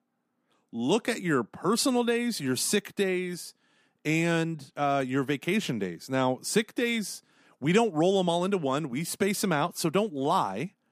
Look at your personal days, your sick days, and uh, your vacation days. Now, sick days, we don't roll them all into one, we space them out. So, don't lie,